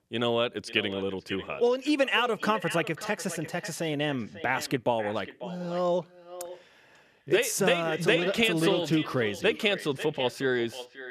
You know what? It's getting a little too hot. Well, and even out of conference, like if Texas and Texas A and M basketball were like well. It's, they uh, they, it's they a little, it's canceled a too crazy. They canceled football series